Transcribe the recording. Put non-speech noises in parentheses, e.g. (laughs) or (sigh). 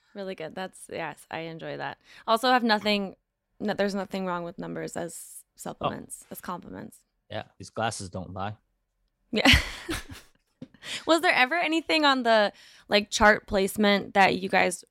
really good that's yes i enjoy that also have nothing no, there's nothing wrong with numbers as supplements oh. as compliments yeah these glasses don't lie yeah (laughs) (laughs) was there ever anything on the like chart placement that you guys